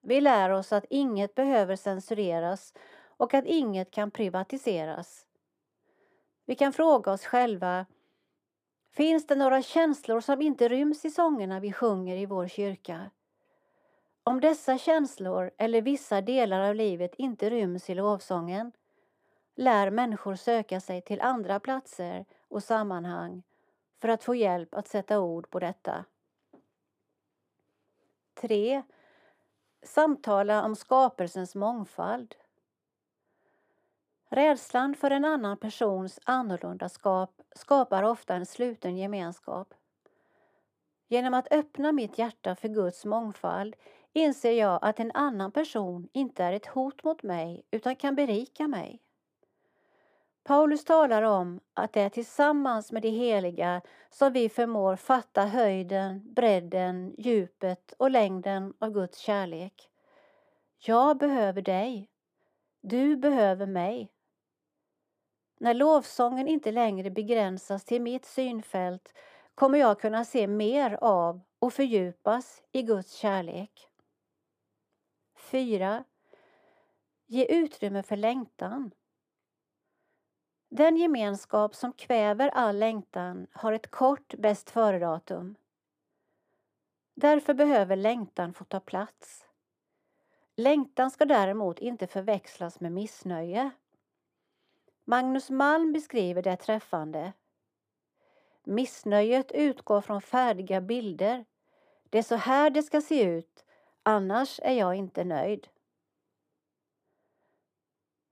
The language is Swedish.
Vi lär oss att inget behöver censureras och att inget kan privatiseras. Vi kan fråga oss själva, finns det några känslor som inte ryms i sångerna vi sjunger i vår kyrka? Om dessa känslor eller vissa delar av livet inte ryms i lovsången lär människor söka sig till andra platser och sammanhang för att få hjälp att sätta ord på detta. 3. Samtala om skapelsens mångfald Rädslan för en annan persons annorlunda skap skapar ofta en sluten gemenskap. Genom att öppna mitt hjärta för Guds mångfald inser jag att en annan person inte är ett hot mot mig utan kan berika mig. Paulus talar om att det är tillsammans med det heliga som vi förmår fatta höjden, bredden, djupet och längden av Guds kärlek. Jag behöver dig. Du behöver mig. När lovsången inte längre begränsas till mitt synfält kommer jag kunna se mer av och fördjupas i Guds kärlek. 4. Ge utrymme för längtan. Den gemenskap som kväver all längtan har ett kort bäst föredatum. Därför behöver längtan få ta plats. Längtan ska däremot inte förväxlas med missnöje. Magnus Malm beskriver det träffande. Missnöjet utgår från färdiga bilder. Det är så här det ska se ut, annars är jag inte nöjd.